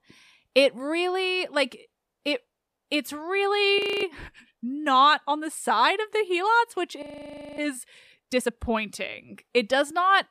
it really like it it's really not on the side of the helots which is disappointing. It does not